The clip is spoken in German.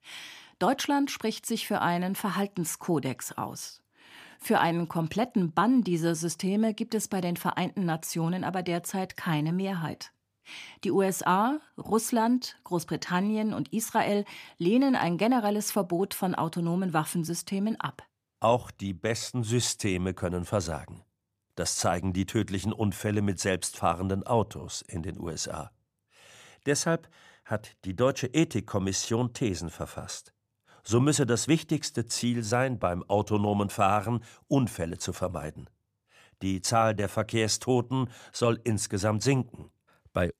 Deutschland spricht sich für einen Verhaltenskodex aus. Für einen kompletten Bann dieser Systeme gibt es bei den Vereinten Nationen aber derzeit keine Mehrheit. Die USA, Russland, Großbritannien und Israel lehnen ein generelles Verbot von autonomen Waffensystemen ab. Auch die besten Systeme können versagen. Das zeigen die tödlichen Unfälle mit selbstfahrenden Autos in den USA. Deshalb hat die Deutsche Ethikkommission Thesen verfasst so müsse das wichtigste Ziel sein, beim autonomen Fahren Unfälle zu vermeiden. Die Zahl der Verkehrstoten soll insgesamt sinken. Bei